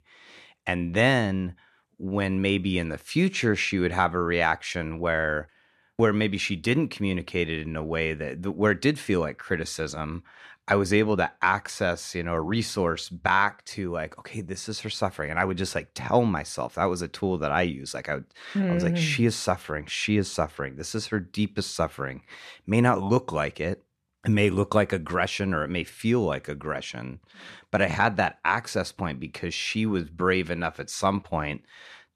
and then when maybe in the future she would have a reaction where, where maybe she didn't communicate it in a way that where it did feel like criticism, I was able to access you know a resource back to like okay this is her suffering and I would just like tell myself that was a tool that I use like I, would, mm. I was like she is suffering she is suffering this is her deepest suffering may not look like it it may look like aggression or it may feel like aggression but i had that access point because she was brave enough at some point